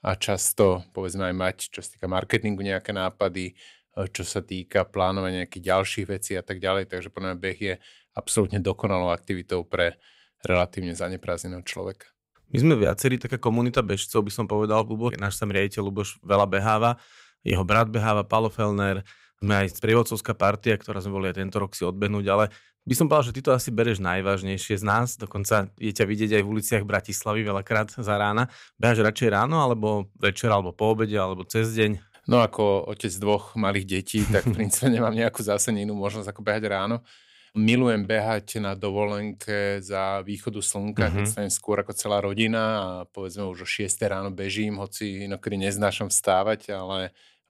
a často, povedzme aj mať, čo sa týka marketingu nejaké nápady, čo sa týka plánovania nejakých ďalších vecí a tak ďalej. Takže podľa mňa beh je absolútne dokonalou aktivitou pre relatívne zaneprázdneného človeka. My sme viacerí, taká komunita bežcov, by som povedal, Lubo, náš tam riaditeľ Luboš veľa beháva, jeho brat beháva, Palo sme aj sprievodcovská partia, ktorá sme boli aj tento rok si odbehnúť, ale by som povedal, že ty to asi bereš najvážnejšie z nás, dokonca je ťa vidieť aj v uliciach Bratislavy veľakrát za rána. Beháš radšej ráno, alebo večer, alebo po obede, alebo cez deň? No ako otec dvoch malých detí, tak v princípe nemám nejakú zase inú možnosť ako behať ráno. Milujem behať na dovolenke za východu slnka, mm-hmm. keď sa skôr ako celá rodina a povedzme už o 6. ráno bežím, hoci inokedy neznášam vstávať, ale